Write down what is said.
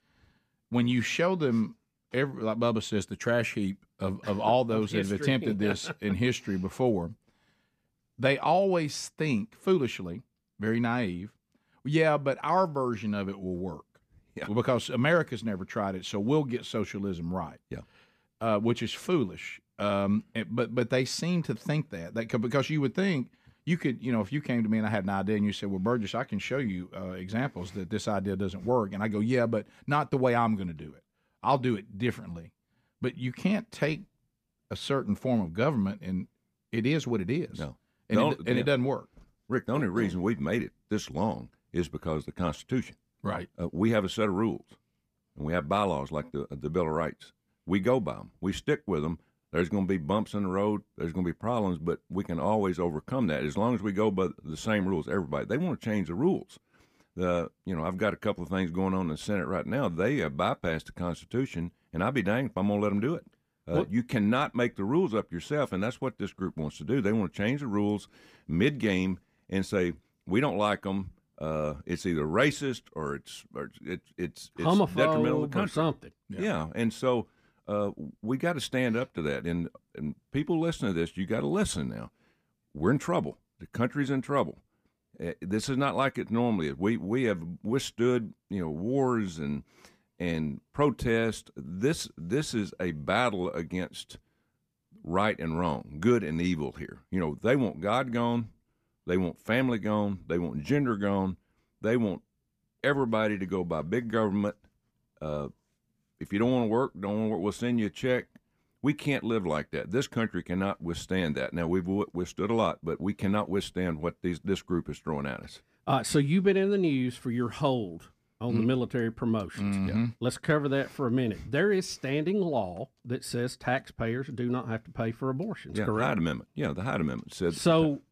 When you show them, every, like Bubba says, the trash heap of, of all those that have attempted this in history before, they always think foolishly, very naive. Yeah, but our version of it will work, yeah. well, because America's never tried it, so we'll get socialism right. Yeah. Uh, which is foolish, um, but but they seem to think that that because you would think you could you know if you came to me and I had an idea and you said well Burgess I can show you uh, examples that this idea doesn't work and I go yeah but not the way I'm going to do it I'll do it differently, but you can't take a certain form of government and it is what it is no and it, and it doesn't work. Rick, the only damn. reason we've made it this long is because of the Constitution, right? Uh, we have a set of rules and we have bylaws like the the Bill of Rights. We go by them. We stick with them. There's going to be bumps in the road. There's going to be problems, but we can always overcome that as long as we go by the same rules. Everybody they want to change the rules. The uh, you know I've got a couple of things going on in the Senate right now. They have bypassed the Constitution, and I'd be dang if I'm gonna let them do it. Uh, well, you cannot make the rules up yourself, and that's what this group wants to do. They want to change the rules mid-game and say we don't like them. Uh, it's either racist or it's or it's it's, it's, it's detrimental to the or Something. Yeah. yeah, and so. Uh, we got to stand up to that, and and people listen to this. You got to listen now. We're in trouble. The country's in trouble. Uh, this is not like it normally is. We we have withstood you know wars and and protest. This this is a battle against right and wrong, good and evil. Here, you know they want God gone, they want family gone, they want gender gone, they want everybody to go by big government. Uh, if you don't want to work, don't want to work, We'll send you a check. We can't live like that. This country cannot withstand that. Now, we've withstood a lot, but we cannot withstand what these this group is throwing at us. Uh, so you've been in the news for your hold on mm-hmm. the military promotions. Mm-hmm. Yeah. Let's cover that for a minute. There is standing law that says taxpayers do not have to pay for abortions. Yeah, correct? The Hyde amendment. Yeah, the Hyde amendment said So that.